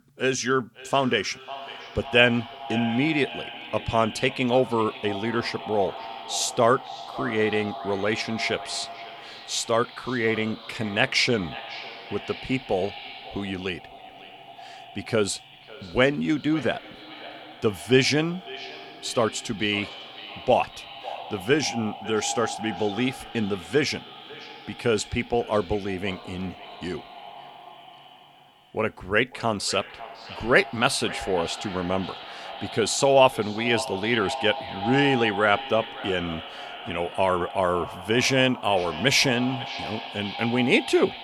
as your foundation but then immediately upon taking over a leadership role start creating relationships start creating connection with the people who you lead because when you do that the vision starts to be bought the vision there starts to be belief in the vision because people are believing in you What a great concept, great message for us to remember because so often we as the leaders get really wrapped up in you know our, our vision, our mission, you know and, and we need to.